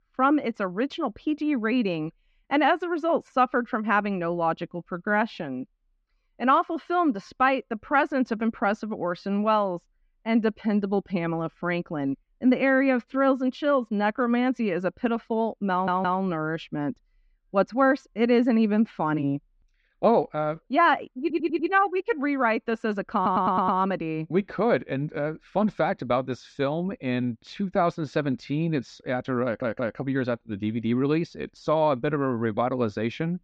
from its original pg rating and as a result suffered from having no logical progression an awful film despite the presence of impressive orson welles and dependable pamela franklin. in the area of thrills and chills necromancy is a pitiful malnourishment what's worse it isn't even funny. Oh uh, yeah, you know we could rewrite this as a comedy. We could. And uh, fun fact about this film: in two thousand and seventeen, it's after a couple years after the DVD release, it saw a bit of a revitalization,